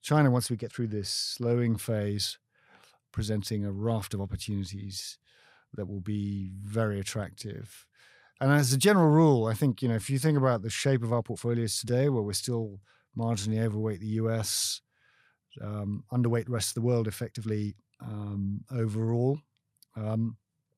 China, once we get through this slowing phase, presenting a raft of opportunities that will be very attractive. And as a general rule, I think, you know, if you think about the shape of our portfolios today, where we're still marginally overweight, the US, um, underweight the rest of the world effectively um, overall, um,